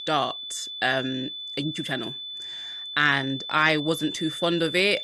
um a YouTube channel and I wasn't too fond of it